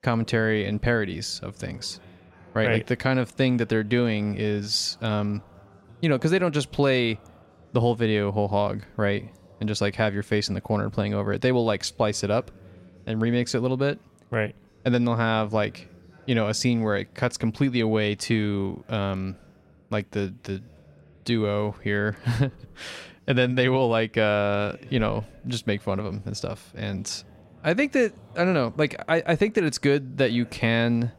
commentary and parodies of things, right? right. Like, the kind of thing that they're doing is, um, you know, because they don't just play the whole video whole hog, right, and just like have your face in the corner playing over it, they will like splice it up and remakes it a little bit. Right. And then they'll have like, you know, a scene where it cuts completely away to um like the the duo here. and then they will like uh, you know, just make fun of them and stuff. And I think that I don't know, like I I think that it's good that you can